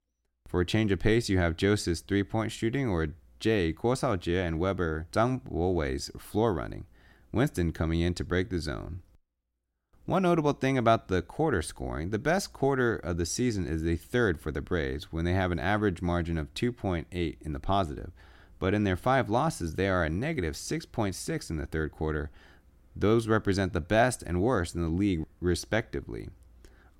For a change of pace, you have Joseph's three-point shooting or. J. Guo and Weber Zhang ways. floor running. Winston coming in to break the zone. One notable thing about the quarter scoring the best quarter of the season is the third for the Braves when they have an average margin of 2.8 in the positive. But in their five losses, they are a negative 6.6 in the third quarter. Those represent the best and worst in the league, respectively.